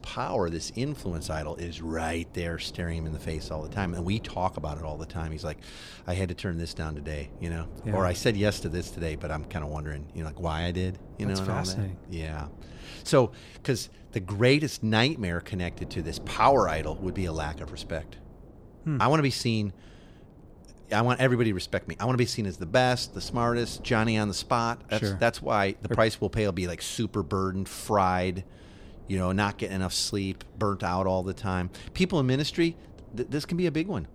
power, this influence idol, is right there staring him in the face all the time. And we talk about it all the time. He's like, I had to turn this down today, you know? Yeah. Or I said yes to this today, but I'm kind of wondering, you know, like why I did. You That's know, and fascinating. All that. yeah. So, because the greatest nightmare connected to this power idol would be a lack of respect. Hmm. I want to be seen i want everybody to respect me. i want to be seen as the best, the smartest, johnny on the spot. that's, sure. that's why the okay. price we'll pay will be like super burdened, fried, you know, not getting enough sleep, burnt out all the time. people in ministry, th- this can be a big one.